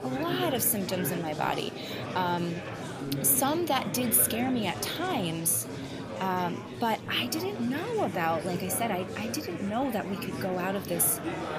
a lot of symptoms in my body. Um, some that did scare me at times, um, but I didn't know about, like I said, I, I didn't know that we could go out of this